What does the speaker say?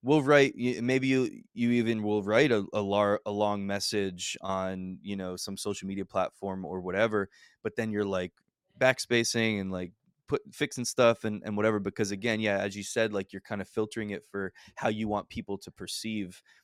we'll write. Maybe you you even will write a a, lar- a long message on you know some social media platform or whatever. But then you're like backspacing and like put fixing stuff and and whatever. Because again, yeah, as you said, like you're kind of filtering it for how you want people to perceive